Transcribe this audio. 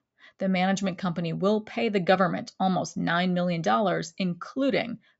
the management company will pay the government almost 9 million dollars including